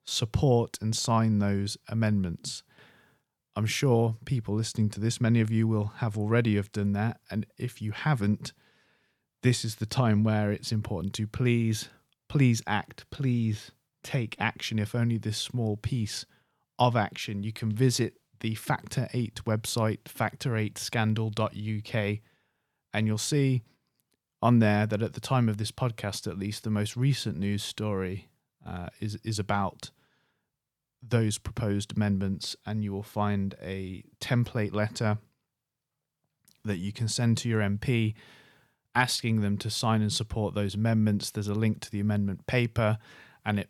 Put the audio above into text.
support and sign those amendments. I'm sure people listening to this many of you will have already have done that and if you haven't this is the time where it's important to please please act please take action if only this small piece of action you can visit the factor 8 website factor8scandal.uk and you'll see on there that at the time of this podcast at least the most recent news story uh, is is about those proposed amendments and you will find a template letter that you can send to your mp asking them to sign and support those amendments there's a link to the amendment paper and it